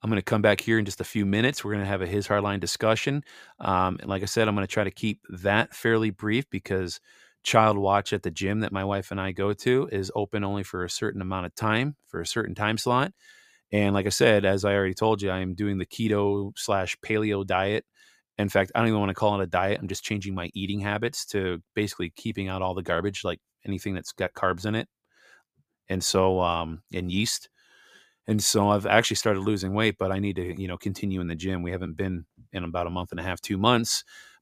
I'm going to come back here in just a few minutes. We're going to have a his hardline discussion. Um, and like I said, I'm going to try to keep that fairly brief because Child Watch at the gym that my wife and I go to is open only for a certain amount of time, for a certain time slot. And like I said, as I already told you, I am doing the keto slash paleo diet. In fact, I don't even want to call it a diet. I'm just changing my eating habits to basically keeping out all the garbage, like anything that's got carbs in it and so um and yeast and so i've actually started losing weight but i need to you know continue in the gym we haven't been in about a month and a half two months